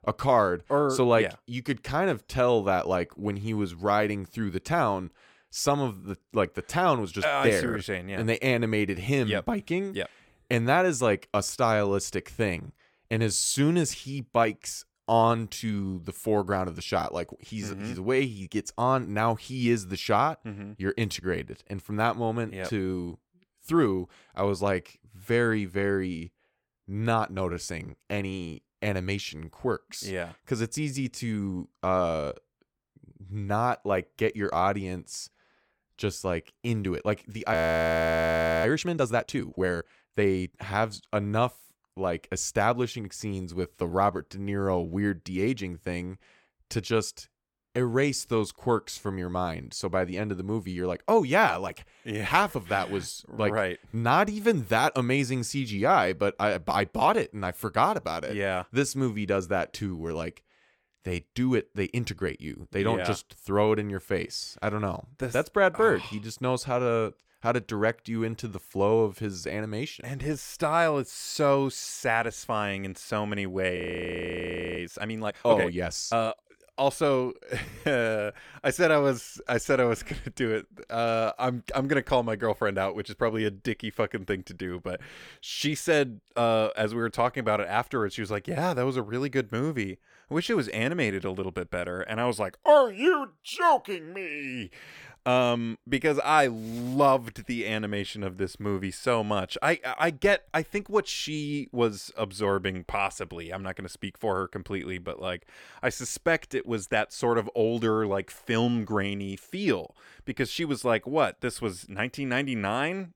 a card. Or, so like yeah. you could kind of tell that like when he was riding through the town, some of the like the town was just uh, there. I see what you're saying, yeah. And they animated him yep. biking. Yeah. And that is like a stylistic thing. And as soon as he bikes onto the foreground of the shot, like he's mm-hmm. he's away, he gets on. Now he is the shot. Mm-hmm. You're integrated. And from that moment yep. to through, I was like very, very not noticing any animation quirks yeah because it's easy to uh not like get your audience just like into it like the irishman does that too where they have enough like establishing scenes with the robert de niro weird de-aging thing to just Erase those quirks from your mind. So by the end of the movie, you're like, oh yeah, like yeah. half of that was like right. not even that amazing CGI, but I I bought it and I forgot about it. Yeah, this movie does that too. Where like they do it, they integrate you. They don't yeah. just throw it in your face. I don't know. This, That's Brad Bird. Oh. He just knows how to how to direct you into the flow of his animation. And his style is so satisfying in so many ways. I mean, like, oh okay. yes, uh. Also, uh, I said I was. I said I was gonna do it. Uh, I'm. I'm gonna call my girlfriend out, which is probably a dicky fucking thing to do. But she said, uh, as we were talking about it afterwards, she was like, "Yeah, that was a really good movie. I wish it was animated a little bit better." And I was like, "Are you joking me?" um because i loved the animation of this movie so much i i get i think what she was absorbing possibly i'm not going to speak for her completely but like i suspect it was that sort of older like film grainy feel because she was like what this was